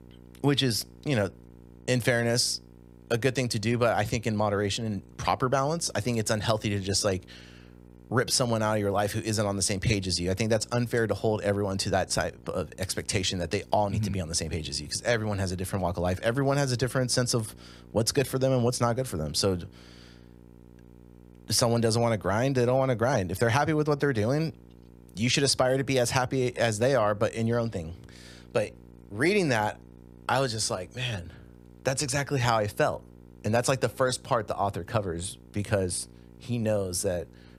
which is, you know, in fairness, a good thing to do, but I think in moderation and proper balance. I think it's unhealthy to just like rip someone out of your life who isn't on the same page as you. I think that's unfair to hold everyone to that type of expectation that they all need mm-hmm. to be on the same page as you because everyone has a different walk of life. Everyone has a different sense of what's good for them and what's not good for them. So if someone doesn't want to grind, they don't want to grind. If they're happy with what they're doing, you should aspire to be as happy as they are but in your own thing. But reading that i was just like man that's exactly how i felt and that's like the first part the author covers because he knows that